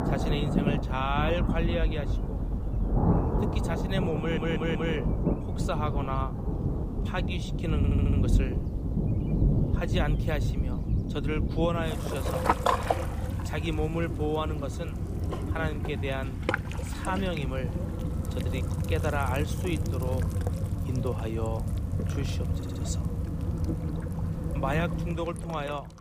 자신의 인생을 잘 관리하게 하시고, 특히 자신의 몸을 혹사하거나 파괴시키는 것을 하지 않게 하시며 저들을 구원하여 주셔서 자기 몸을 보호하는 것은 하나님께 대한 사명임을 저들이 깨달아 알수 있도록 인도하여 주시옵소서. 마약 중독을 통하여